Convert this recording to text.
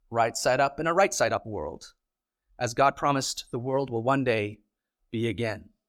right side up in a right side up world, as God promised the world will one day be again.